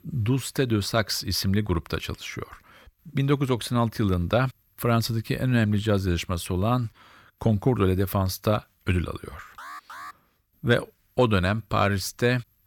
Duste de Sax isimli grupta çalışıyor. 1996 yılında Fransa'daki en önemli caz yarışması olan Concorde de Défense'da ödül alıyor. Ve o dönem Paris'te